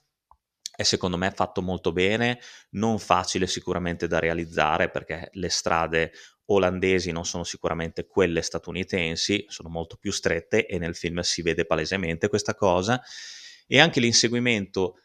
è secondo me fatto molto bene, non facile sicuramente da realizzare perché le strade olandesi Non sono sicuramente quelle statunitensi, sono molto più strette e nel film si vede palesemente questa cosa. E anche l'inseguimento